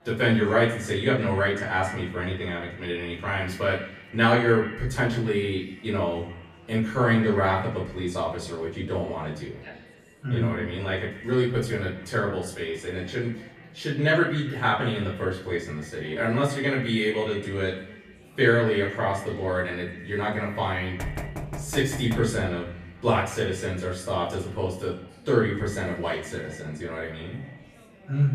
defend your rights and say you have no right to ask me for anything i haven't committed any crimes but now you're potentially you know incurring the wrath of a police officer which you don't want to do yeah. mm-hmm. you know what i mean like it really puts you in a terrible space and it shouldn't should never be happening in the first place in the city unless you're gonna be able to do it Fairly across the board, and it, you're not going to find 60% of black citizens are stopped, as opposed to 30% of white citizens. You know what I mean?